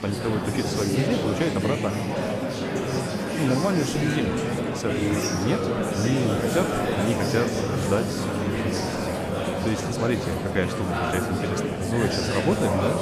они приводят учиться своих друзей, получают обратно ну, нормальную сумму денег с этого. Нет, они не хотят, они хотят ждать и работать. То есть, смотрите, какая штука получается интересная. Зоя сейчас работает, да?